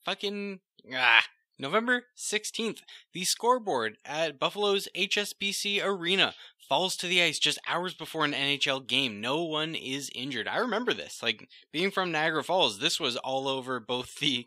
Fucking ah. November 16th. The scoreboard at Buffalo's HSBC Arena falls to the ice just hours before an nhl game no one is injured i remember this like being from niagara falls this was all over both the